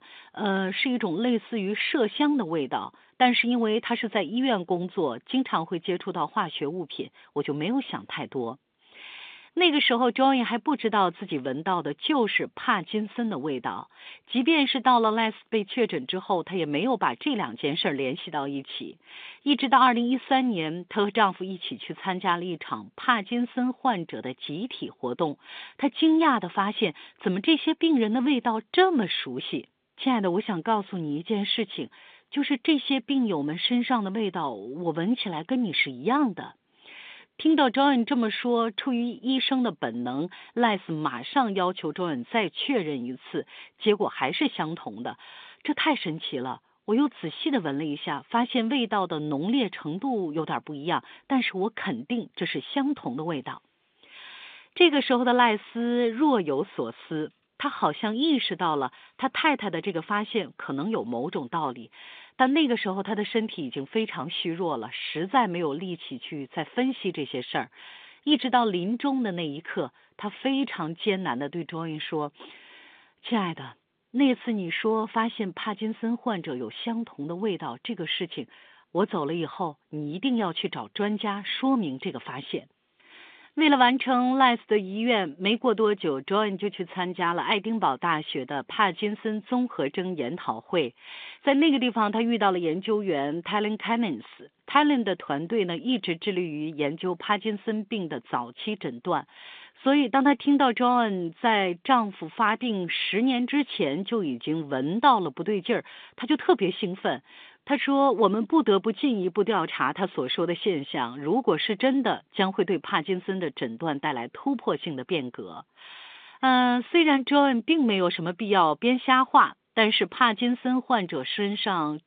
，呃，是一种类似于麝香的味道。但是因为他是在医院工作，经常会接触到化学物品，我就没有想太多。那个时候，Joan 还不知道自己闻到的就是帕金森的味道。即便是到了 Les 被确诊之后，她也没有把这两件事联系到一起。一直到2013年，她和丈夫一起去参加了一场帕金森患者的集体活动，她惊讶地发现，怎么这些病人的味道这么熟悉？亲爱的，我想告诉你一件事情，就是这些病友们身上的味道，我闻起来跟你是一样的。听到 John 这么说，出于医生的本能，赖斯马上要求 John 再确认一次，结果还是相同的。这太神奇了！我又仔细的闻了一下，发现味道的浓烈程度有点不一样，但是我肯定这是相同的味道。这个时候的赖斯若有所思。他好像意识到了，他太太的这个发现可能有某种道理，但那个时候他的身体已经非常虚弱了，实在没有力气去再分析这些事儿。一直到临终的那一刻，他非常艰难地对 n 一说：“亲爱的，那次你说发现帕金森患者有相同的味道这个事情，我走了以后，你一定要去找专家说明这个发现。”为了完成 Les 的遗愿，没过多久，John 就去参加了爱丁堡大学的帕金森综合征研讨会。在那个地方，他遇到了研究员 Talen Cans。t y l n 的团队呢，一直致力于研究帕金森病的早期诊断。所以，当他听到 John 在丈夫发病十年之前就已经闻到了不对劲儿，他就特别兴奋。他说：“我们不得不进一步调查他所说的现象，如果是真的，将会对帕金森的诊断带来突破性的变革。呃”嗯，虽然 John 并没有什么必要编瞎话。但是帕金森患者身上